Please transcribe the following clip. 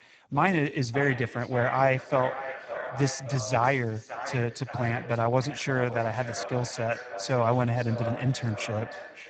mine is very different, where I felt this desire. To, to plant, but I wasn't sure that I had the skill set, so I went ahead and did an internship